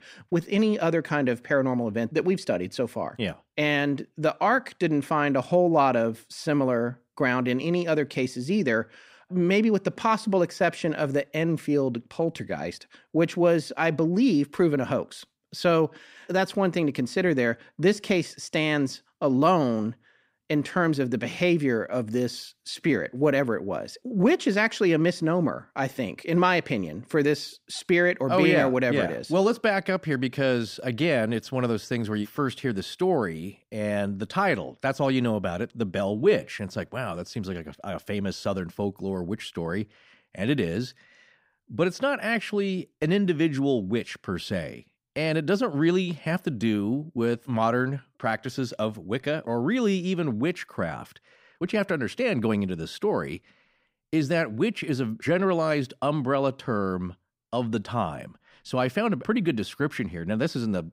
with any other kind of paranormal event that we've studied so far. Yeah. And the arc didn't find a whole lot of similar ground in any other cases either, maybe with the possible exception of the Enfield poltergeist, which was I believe proven a hoax so that's one thing to consider there this case stands alone in terms of the behavior of this spirit whatever it was which is actually a misnomer i think in my opinion for this spirit or oh, being yeah, or whatever yeah. it is well let's back up here because again it's one of those things where you first hear the story and the title that's all you know about it the bell witch and it's like wow that seems like a, a famous southern folklore witch story and it is but it's not actually an individual witch per se and it doesn't really have to do with modern practices of Wicca or really even witchcraft. What you have to understand going into this story is that witch is a generalized umbrella term of the time. So I found a pretty good description here. Now, this is in the